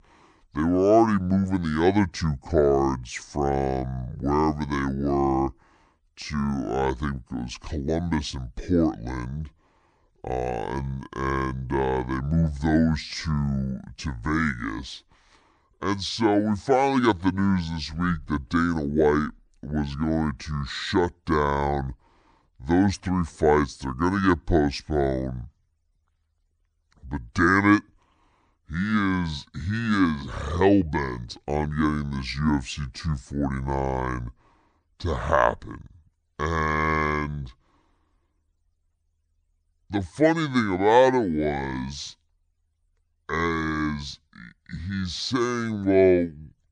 They were already moving the other two cards from wherever they were to I think it was Columbus and Portland, uh, and and uh, they moved those to to Vegas. And so we finally got the news this week that Dana White was going to shut down those three fights. They're going to get postponed. But damn it, he is he is hell bent on getting this UFC 249 to happen and. The funny thing about it was, as he's saying, well,